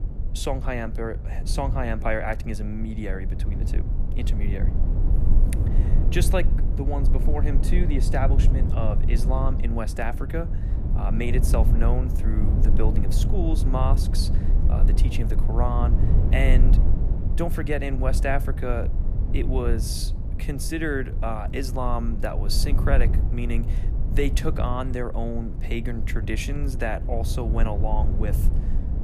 Songhai Empire, Songhai Empire acting as a mediator between the two, intermediary. Just like the ones before him, too, the establishment of Islam in West Africa uh, made itself known through the building of schools, mosques, uh, the teaching of the Quran. And don't forget, in West Africa, it was considered uh, Islam that was syncretic, meaning. They took on their own pagan traditions that also went along with